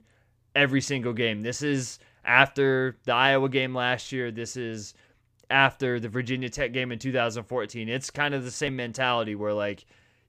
every single game this is after the iowa game last year this is after the virginia tech game in 2014 it's kind of the same mentality where like